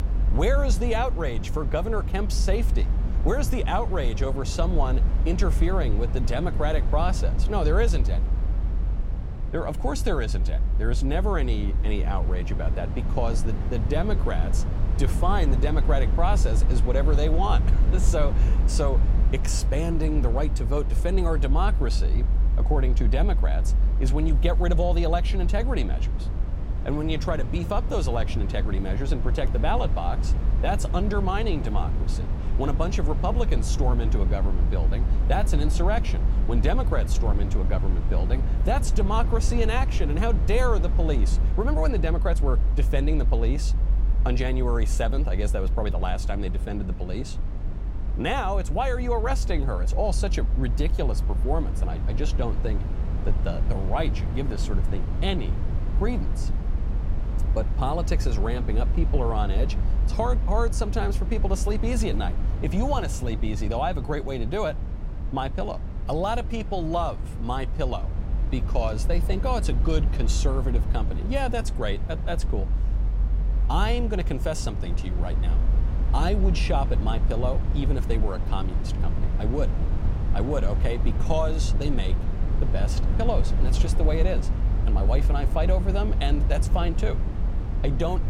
where is the outrage for governor kemp's safety where is the outrage over someone interfering with the democratic process no there isn't any there, of course there isn't any. There's is never any any outrage about that because the, the Democrats define the democratic process as whatever they want. so so expanding the right to vote, defending our democracy, according to Democrats, is when you get rid of all the election integrity measures. And when you try to beef up those election integrity measures and protect the ballot box, that's undermining democracy. When a bunch of Republicans storm into a government building, that's an insurrection. When Democrats storm into a government building, that's democracy in action. And how dare the police? Remember when the Democrats were defending the police on January 7th? I guess that was probably the last time they defended the police. Now it's why are you arresting her? It's all such a ridiculous performance. And I, I just don't think that the, the right should give this sort of thing any credence but politics is ramping up people are on edge it's hard hard sometimes for people to sleep easy at night if you want to sleep easy though i have a great way to do it my pillow a lot of people love my pillow because they think oh it's a good conservative company yeah that's great that, that's cool i'm going to confess something to you right now i would shop at my pillow even if they were a communist company i would i would okay because they make the best pillows and that's just the way it is and my wife and i fight over them and that's fine too I don't.